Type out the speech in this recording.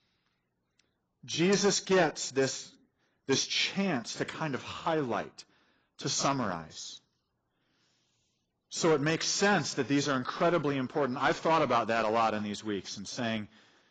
Jesus gets this. This chance to kind of highlight, to summarize. So it makes sense that these are incredibly important. I've thought about that a lot in these weeks and saying,